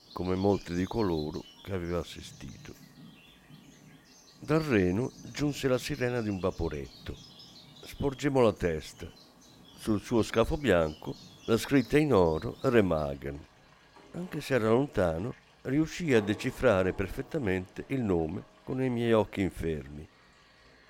come molti di coloro che aveva assistito. Dal Reno giunse la sirena di un vaporetto. Sporgemmo la testa sul suo scafo bianco, la scritta in oro Remagen. Anche se era lontano, riuscì a decifrare perfettamente il nome con i miei occhi infermi.